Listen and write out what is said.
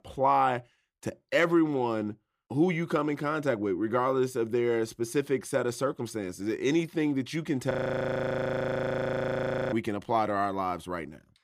to everyone who you come in contact with regardless of their specific set of circumstances Is there anything that you can tell and we can apply to our lives right now